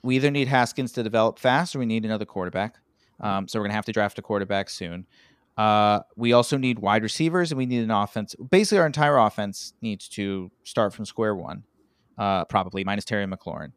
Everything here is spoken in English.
we either need Haskins to develop fast, or we need another quarterback. Um, so we're gonna have to draft a quarterback soon. Uh, we also need wide receivers, and we need an offense. Basically, our entire offense needs to start from square one, uh, probably minus Terry McLaurin.